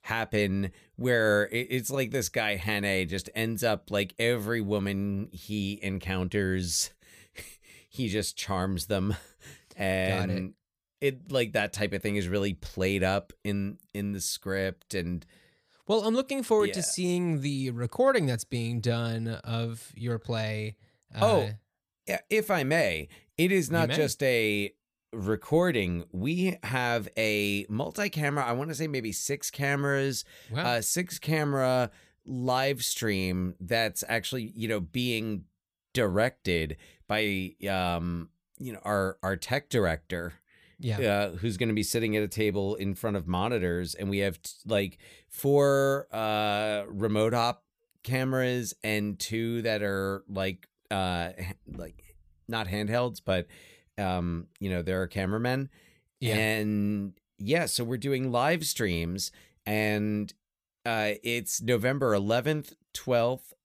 happen where it, it's like this guy Hane just ends up like every woman he encounters. he just charms them, and Got it. it like that type of thing is really played up in in the script. And well, I'm looking forward yeah. to seeing the recording that's being done of your play. Uh, oh, yeah, if I may, it is not just a recording. We have a multi-camera. I want to say maybe six cameras, a wow. uh, six-camera live stream that's actually you know being directed by um you know our our tech director, yeah, uh, who's going to be sitting at a table in front of monitors, and we have t- like four uh remote op cameras and two that are like uh like not handhelds but um you know there are cameramen yeah, and yeah so we're doing live streams and uh it's November 11th, 12th,